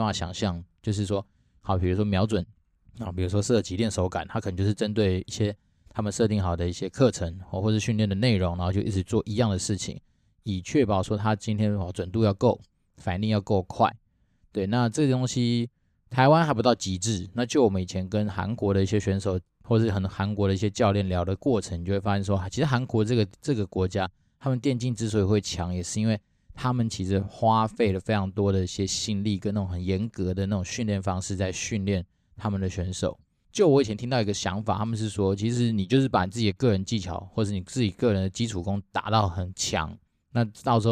办法想象，就是说，好，比如说瞄准，啊，比如说射击练手感，他可能就是针对一些。他们设定好的一些课程哦，或者训练的内容，然后就一直做一样的事情，以确保说他今天准度要够，反应要够快。对，那这东西台湾还不到极致。那就我们以前跟韩国的一些选手，或是很韩国的一些教练聊的过程，你就会发现说，其实韩国这个这个国家，他们电竞之所以会强，也是因为他们其实花费了非常多的一些心力跟那种很严格的那种训练方式，在训练他们的选手。就我以前听到一个想法，他们是说，其实你就是把你自己的个人技巧，或者你自己个人的基础功打到很强，那到时